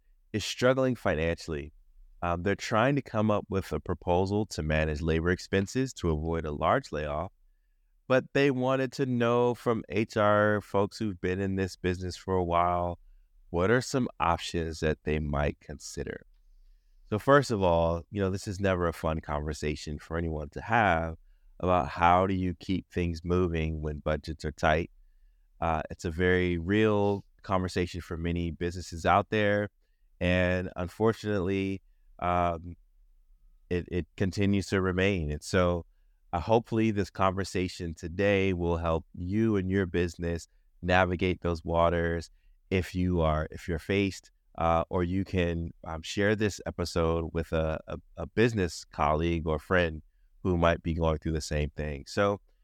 is struggling financially. Um, they're trying to come up with a proposal to manage labor expenses to avoid a large layoff. But they wanted to know from HR folks who've been in this business for a while what are some options that they might consider? So first of all, you know this is never a fun conversation for anyone to have about how do you keep things moving when budgets are tight. Uh, it's a very real conversation for many businesses out there and unfortunately, um, it it continues to remain and so, uh, hopefully this conversation today will help you and your business navigate those waters if you are if you're faced uh, or you can um, share this episode with a, a, a business colleague or friend who might be going through the same thing so